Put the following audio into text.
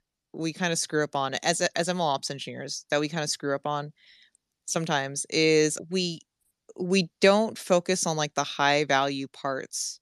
we kind of screw up on as a, as MLOps engineers that we kind of screw up on sometimes is we we don't focus on like the high value parts